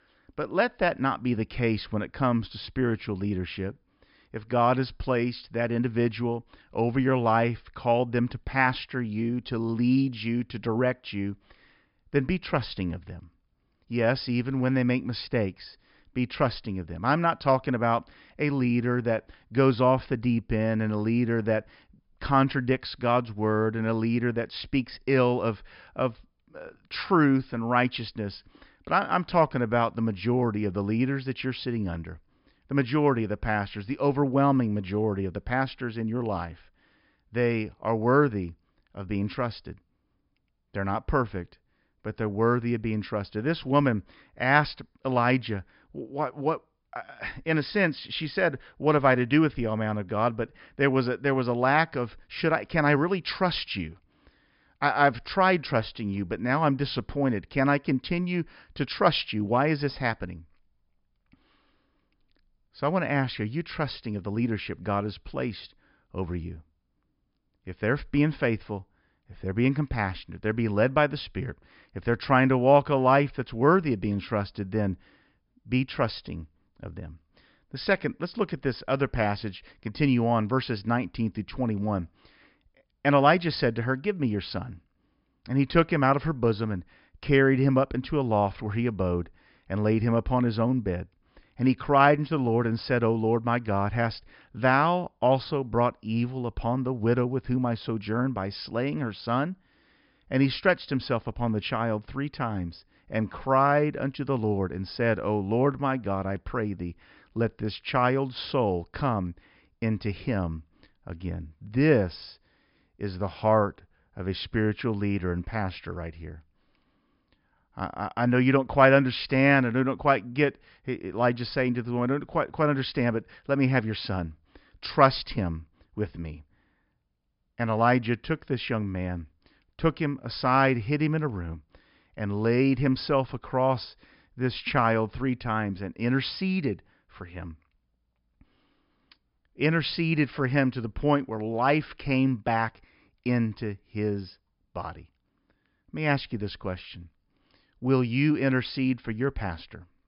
But let that not be the case when it comes to spiritual leadership. If God has placed that individual over your life, called them to pastor you, to lead you, to direct you, then be trusting of them. Yes, even when they make mistakes, be trusting of them. I'm not talking about a leader that goes off the deep end and a leader that contradicts God's word and a leader that speaks ill of of uh, truth and righteousness but I, I'm talking about the majority of the leaders that you're sitting under the majority of the pastors the overwhelming majority of the pastors in your life they are worthy of being trusted they're not perfect but they're worthy of being trusted this woman asked Elijah what what in a sense, she said, "What have I to do with the of God?" But there was a, there was a lack of should I can I really trust you? I, I've tried trusting you, but now I'm disappointed. Can I continue to trust you? Why is this happening? So I want to ask you: Are you trusting of the leadership God has placed over you? If they're being faithful, if they're being compassionate, if they're being led by the Spirit, if they're trying to walk a life that's worthy of being trusted, then be trusting. Of them. The second, let's look at this other passage, continue on, verses 19 through 21. And Elijah said to her, Give me your son. And he took him out of her bosom and carried him up into a loft where he abode, and laid him upon his own bed. And he cried unto the Lord and said, O Lord my God, hast thou also brought evil upon the widow with whom I sojourn by slaying her son? And he stretched himself upon the child three times. And cried unto the Lord and said, O Lord my God, I pray thee, let this child's soul come into him again. This is the heart of a spiritual leader and pastor right here. I, I know you don't quite understand, and you don't quite get Elijah saying to the woman, I don't quite, quite understand, but let me have your son. Trust him with me. And Elijah took this young man, took him aside, hid him in a room. And laid himself across this child three times and interceded for him. Interceded for him to the point where life came back into his body. Let me ask you this question Will you intercede for your pastor